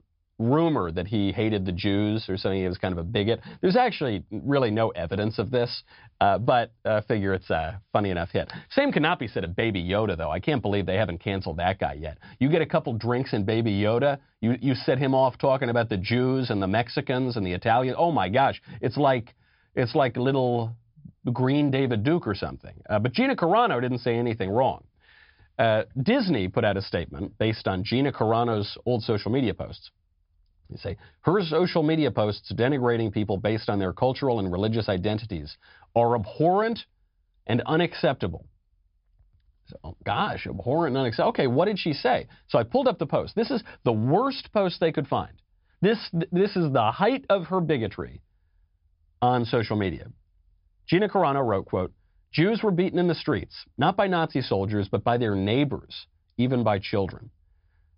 rumor that he hated the Jews or something. He was kind of a bigot. There's actually really no evidence of this, uh, but I uh, figure it's a funny enough hit. Same cannot be said of Baby Yoda, though. I can't believe they haven't canceled that guy yet. You get a couple drinks and Baby Yoda, you you set him off talking about the Jews and the Mexicans and the Italians. Oh my gosh, it's like, it's like little Green David Duke or something. Uh, but Gina Carano didn't say anything wrong. Uh, Disney put out a statement based on Gina Carano's old social media posts. They say her social media posts denigrating people based on their cultural and religious identities are abhorrent and unacceptable. So, oh, gosh, abhorrent and unacceptable. Okay, what did she say? So I pulled up the post. This is the worst post they could find. This th- this is the height of her bigotry on social media. Gina Carano wrote, "Quote." jews were beaten in the streets, not by nazi soldiers but by their neighbors, even by children.